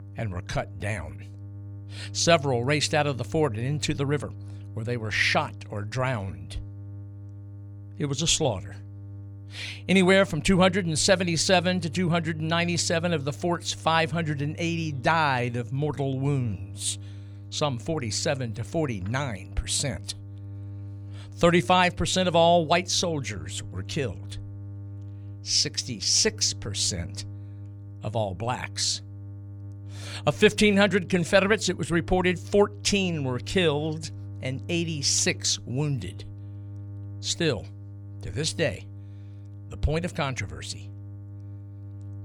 and were cut down. Several raced out of the fort and into the river, where they were shot or drowned. It was a slaughter. Anywhere from 277 to 297 of the fort's 580 died of mortal wounds. Some 47 to 49 percent. 35% of all white soldiers were killed, 66 percent of all blacks. Of 1,500 Confederates, it was reported 14 were killed and 86 wounded. Still, to this day, the point of controversy.